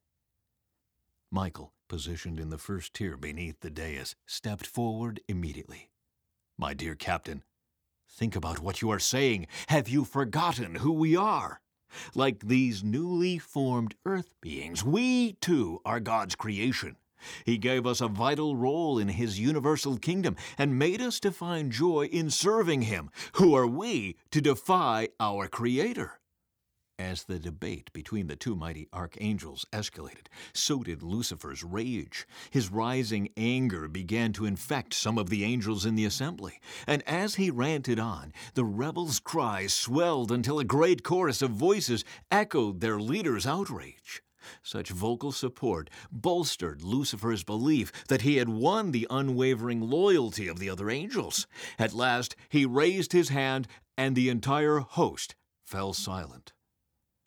Michael, positioned in the first tier beneath the dais, stepped forward immediately. My dear captain, Think about what you are saying. Have you forgotten who we are? Like these newly formed earth beings, we too are God's creation. He gave us a vital role in His universal kingdom and made us to find joy in serving Him. Who are we to defy our Creator? As the debate between the two mighty archangels escalated, so did Lucifer's rage. His rising anger began to infect some of the angels in the assembly, and as he ranted on, the rebels' cries swelled until a great chorus of voices echoed their leader's outrage. Such vocal support bolstered Lucifer's belief that he had won the unwavering loyalty of the other angels. At last, he raised his hand, and the entire host fell silent.